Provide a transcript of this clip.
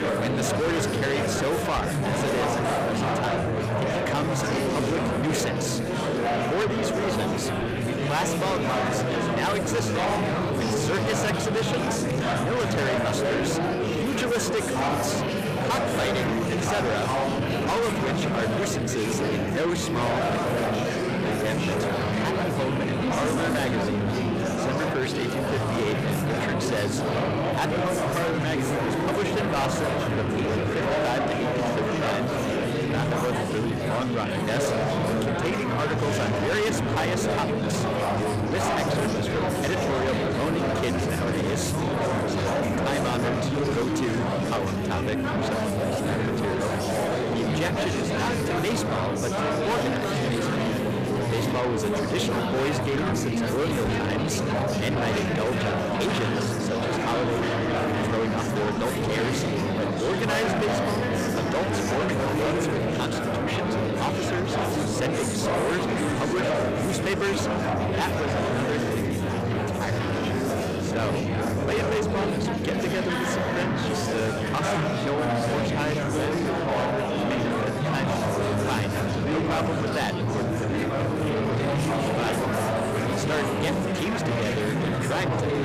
but when the sport is carried so far as it is at the present time, it becomes a public nuisance. For these reasons, we class ball clubs as now existing with circus exhibitions, military musters, pugilistic feats, cockfighting, etc., all of which are nuisances in no small degree. Again, that's from the Happy Home and Parlor Magazine, December 1st, 1858. And Richard says The Happy Home and Parlor Magazine was published in Boston from 1855 to 1859. Did not have a really long run, I guess. Containing articles on various pious topics. This excerpt is from an editorial bemoaning kids nowadays. Just a time honored go to column topic for someone who's out of material. The objection is not to baseball, but to organized baseball. Baseball was a traditional boys' game since colonial times. Men might indulge on occasions, such as holidays, briefly throwing off their adult cares. But organized baseball, adults forming clubs with constitutions and officers, sending scores to be published in newspapers, that was another thing entirely. So, playing baseball, just getting together with some friends, just uh, tossing the old horsehide around or whatever it was made of at the time, fine. No problem with that, according to the Happy Home and Parlor magazine. But when you start getting teams together and trying to